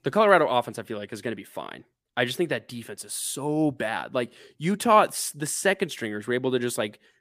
the Colorado offense, I feel like, is going to be fine. I just think that defense is so bad. Like, Utah, the second stringers were able to just, like,